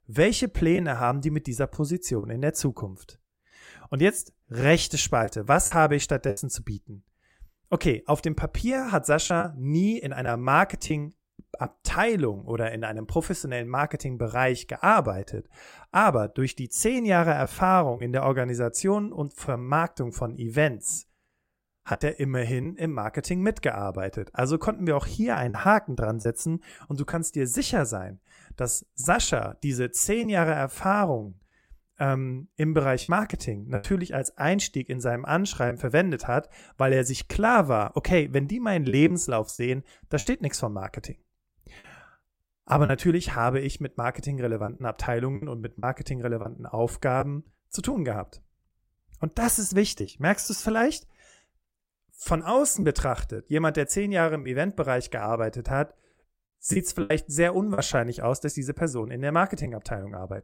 welche Pläne haben die mit dieser Position in der Zukunft? Und jetzt rechte Spalte, was habe ich stattdessen zu bieten? Okay, auf dem Papier hat Sascha nie in einer Marketing- Abteilung oder in einem professionellen Marketingbereich gearbeitet, aber durch die zehn Jahre Erfahrung in der Organisation und Vermarktung von Events hat er immerhin im Marketing mitgearbeitet. Also konnten wir auch hier einen Haken dran setzen, und du kannst dir sicher sein, dass Sascha diese zehn Jahre Erfahrung im Bereich Marketing natürlich als Einstieg in seinem Anschreiben verwendet hat, weil er sich klar war, okay, wenn die meinen Lebenslauf sehen, da steht nichts vom Marketing. Aber natürlich habe ich mit marketingrelevanten Abteilungen und mit marketingrelevanten Aufgaben zu tun gehabt. Und das ist wichtig. Merkst du es vielleicht? Von außen betrachtet, jemand, der zehn Jahre im Eventbereich gearbeitet hat, sieht es vielleicht sehr unwahrscheinlich aus, dass diese Person in der Marketingabteilung